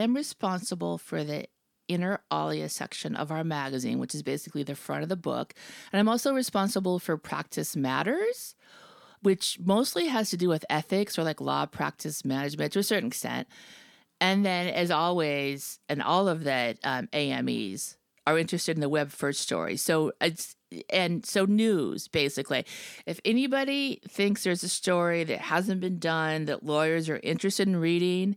am responsible for the inner alia section of our magazine, which is basically the front of the book. And I'm also responsible for Practice Matters. Which mostly has to do with ethics or like law practice management to a certain extent. And then, as always, and all of the um, AMEs are interested in the web first story. So, it's, and so news basically. If anybody thinks there's a story that hasn't been done that lawyers are interested in reading,